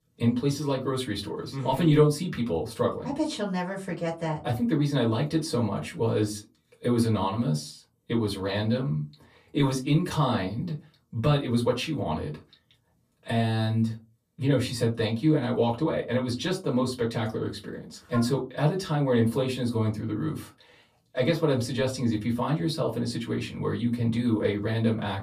in places like grocery stores. Mm-hmm. Often you don't see people struggling. I bet she'll never forget that. I think the reason I liked it so much was it was anonymous, it was random, it was in kind, but it was what she wanted. And, you know, she said thank you and I walked away. And it was just the most spectacular experience. And so at a time where inflation is going through the roof, I guess what I'm suggesting is if you find yourself in a situation where you can do a random